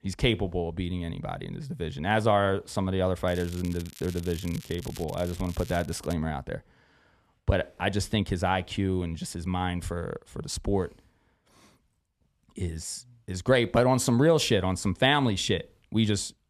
He's capable of beating anybody in his division. As are some of the other fighters in the, their division capable. I just want to put that disclaimer out there. But I just think his IQ and just his mind for for the sport is is great. But on some real shit, on some family shit, we just